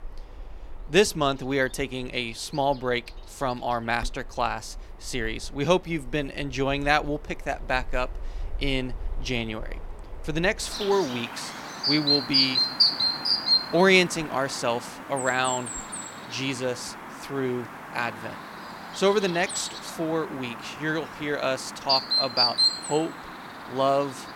This month we are taking a small break from our master class series. We hope you've been enjoying that. We'll pick that back up in January. For the next four weeks, we will be orienting ourselves around Jesus through Advent. So, over the next four weeks, you'll hear us talk about hope, love,